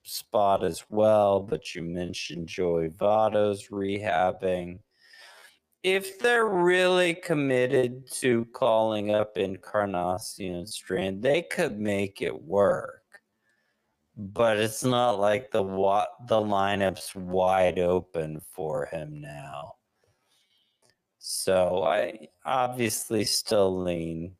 spot as well, but you mentioned Joey Votto's rehabbing. If they're really committed to calling up Encarnacion Strand, they could make it work. But it's not like the the lineup's wide open for him now, so I obviously still lean